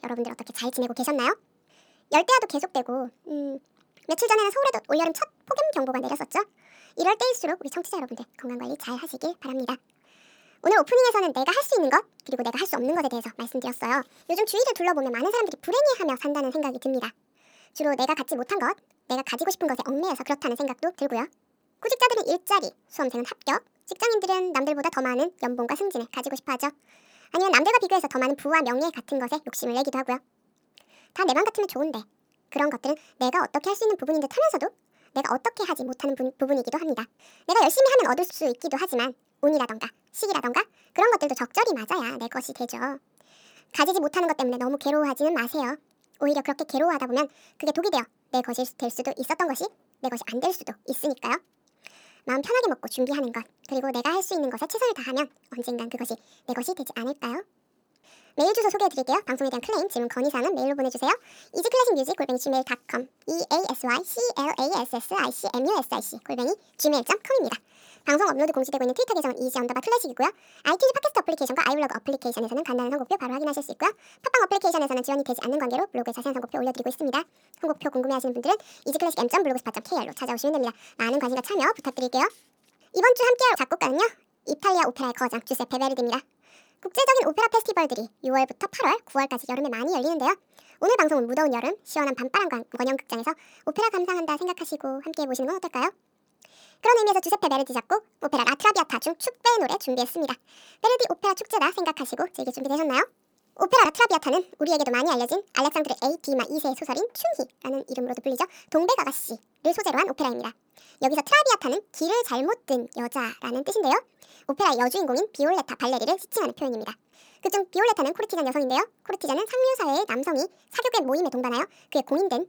여러분들 어떻게 잘 지내고 계셨나요? 열대야도 계속되고 음. 며칠 전에는 서울에도 올여름 첫 폭염경보가 내렸었죠. 이럴 때일수록 우리 청취자 여러분들 건강관리 잘 하시길 바랍니다. 오늘 오프닝에서는 내가 할수 있는 것, 그리고 내가 할수 없는 것에 대해서 말씀드렸어요. 요즘 주위를 둘러보면 많은 사람들이 불행해하며 산다는 생각이 듭니다. 주로 내가 갖지 못한 것, 내가 가지고 싶은 것에 얽매여서 그렇다는 생각도 들고요. 구직자들은 일자리, 수험생은 합격, 직장인들은 남들보다 더 많은 연봉과 승진을 가지고 싶어하죠. 아니면 남들과 비교해서 더 많은 부와 명예 같은 것에 욕심을 내기도 하고요. 다내맘 같으면 좋은데. 그런 것들은 내가 어떻게 할수 있는 부분인 듯 하면서도 내가 어떻게 하지 못하는 부, 부분이기도 합니다. 내가 열심히 하면 얻을 수 있기도 하지만 운이라던가 식이라던가 그런 것들도 적절히 맞아야 내 것이 되죠. 가지지 못하는 것 때문에 너무 괴로워하지는 마세요. 오히려 그렇게 괴로워하다 보면 그게 독이 되어 내 것이 될 수도 있었던 것이 내 것이 안될 수도 있으니까요. 마음 편하게 먹고 준비하는 것, 그리고 내가 할수 있는 것에 최선을 다하면 언젠간 그것이 내 것이 되지 않을까요? 메일 주소 소개해 드릴게요. 방송에 대한 클레임, 질문 건의 사항은 메일로 보내 주세요. easyclassicmusic@gmail.com easyclassicmusic@gmail.com입니다. 방송 업로드 공지되고 있는 트위터 계정은 easyunderba클래식이고요. 아이튠즈 팟캐스트 어플리케이션과 아이블로그 어플리케이션에서는 간단한 선곡표 바로 확인하실 수 있고요. 팟빵 어플리케이션에서는 지원이 되지 않는 관계로 블로그에 자세한 선곡표 올려드리고 있습니다. 선곡표 궁금해하시는 분들은 easyclassicm.blogspot.kr로 찾아오시면 됩니다. 많은 관심과 참여 부탁드릴게요. 이번 주 함께할 작곡가는요. 이탈리아 오페라의 거장 주세 베베르디입니다. 국제적인 오페라 페스티벌들이 6월부터 8월, 9월까지 여름에 많이 열리는데요. 오늘 방송은 무더운 여름 시원한 밤바람과 원형극장에서 오페라 감상한다 생각하시고 함께 보시는 건 어떨까요? 그런 의미에서 주세페 베르디 작곡 오페라 라트라비아타 중 축배 노래 준비했습니다. 베르디 오페라 축제다 생각하시고 즐길 준비되셨나요? 오페라 라트라비아타는 우리에게도 많이 알려진 알렉산드르 A. 뒤마이세의 소설인 춘희라는 이름으로도 불리죠. 동백 아가씨를 소재로 한 오페라입니다. 여기서 트라비아타는 길을 잘못 든 여자라는 뜻인데요. 오페라의 여주인공인 비올레타 발레리를 시칭하는 표현입니다. 극중 비올레타는 코르티잔 여성인데요. 코르티잔은 상류사회의 남성이 사격의 모임에 동반하여 그의 공인된